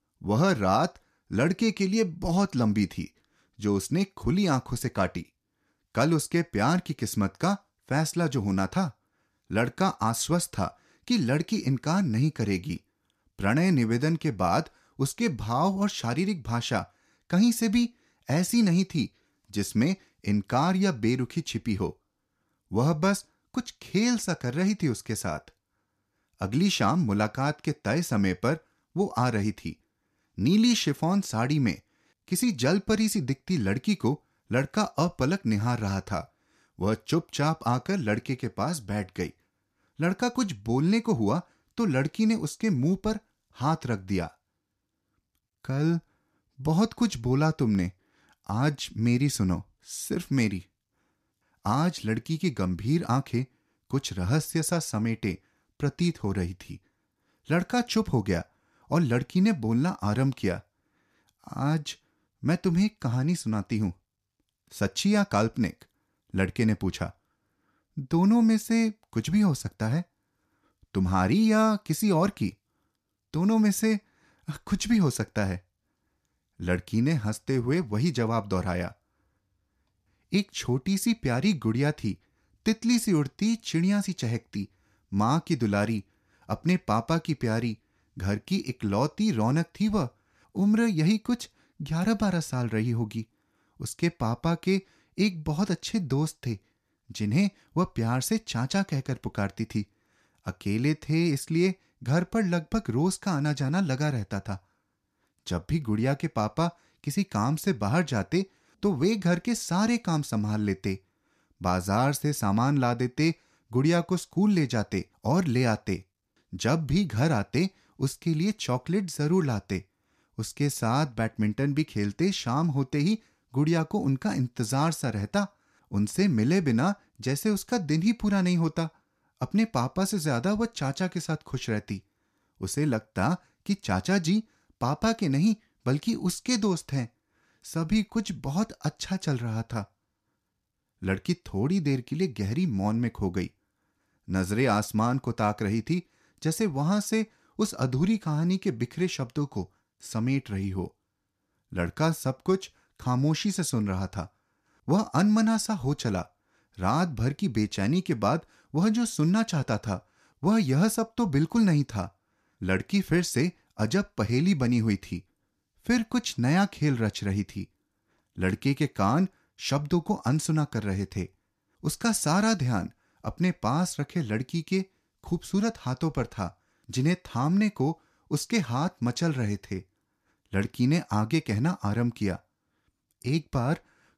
वह रात लड़के के लिए बहुत लंबी थी जो उसने खुली आंखों से काटी कल उसके प्यार की किस्मत का फैसला जो होना था लड़का आश्वस्त था कि लड़की इनकार नहीं करेगी प्रणय निवेदन के बाद उसके भाव और शारीरिक भाषा कहीं से भी ऐसी नहीं थी जिसमें इनकार या बेरुखी छिपी हो वह बस कुछ खेल सा कर रही थी उसके साथ अगली शाम मुलाकात के तय समय पर वो आ रही थी नीली शिफोन साड़ी में किसी जलपरी सी दिखती लड़की को लड़का अपलक निहार रहा था वह चुपचाप आकर लड़के के पास बैठ गई लड़का कुछ बोलने को हुआ तो लड़की ने उसके मुंह पर हाथ रख दिया कल बहुत कुछ बोला तुमने आज मेरी सुनो सिर्फ मेरी आज लड़की की गंभीर आंखें कुछ रहस्य सा समेटे प्रतीत हो रही थी लड़का चुप हो गया और लड़की ने बोलना आरंभ किया आज मैं तुम्हें कहानी सुनाती हूं सच्ची या काल्पनिक लड़के ने पूछा दोनों में से कुछ भी हो सकता है तुम्हारी या किसी और की दोनों में से कुछ भी हो सकता है लड़की ने हंसते हुए वही जवाब दोहराया एक छोटी सी प्यारी गुड़िया थी तितली सी उड़ती चिड़िया सी चहकती मां की दुलारी अपने पापा की प्यारी घर की इकलौती रौनक थी वह उम्र यही कुछ ग्यारह बारह साल रही होगी उसके पापा के एक बहुत अच्छे दोस्त थे जिन्हें वह प्यार से चाचा कहकर पुकारती थी अकेले थे इसलिए घर पर लगभग रोज का आना जाना लगा रहता था जब भी गुड़िया के पापा किसी काम से बाहर जाते तो वे घर के सारे काम संभाल लेते बाजार से सामान ला देते गुड़िया को स्कूल ले जाते और ले आते जब भी घर आते उसके लिए चॉकलेट जरूर लाते उसके साथ बैडमिंटन भी खेलते शाम होते ही गुड़िया को उनका इंतजार सा रहता उनसे मिले बिना जैसे उसका दिन ही पूरा नहीं होता अपने पापा से ज्यादा वह चाचा के साथ खुश रहती उसे लगता कि चाचा जी पापा के नहीं बल्कि उसके दोस्त हैं सभी कुछ बहुत अच्छा चल रहा था लड़की थोड़ी देर के लिए गहरी मौन में खो गई नजरें आसमान को ताक रही थी जैसे वहां से उस अधूरी कहानी के बिखरे शब्दों को समेट रही हो लड़का सब कुछ खामोशी से सुन रहा था वह अनमनासा हो चला रात भर की बेचैनी के बाद वह जो सुनना चाहता था वह यह सब तो बिल्कुल नहीं था लड़की फिर से अजब पहेली बनी हुई थी फिर कुछ नया खेल रच रही थी लड़के के कान शब्दों को अनसुना कर रहे थे उसका सारा ध्यान अपने पास रखे लड़की के खूबसूरत हाथों पर था जिन्हें थामने को उसके हाथ मचल रहे थे लड़की ने आगे कहना आरंभ किया एक बार